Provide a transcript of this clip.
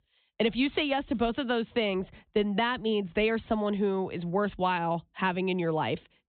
And if you say yes to both of those things, then that means they are someone who is worthwhile having in your life.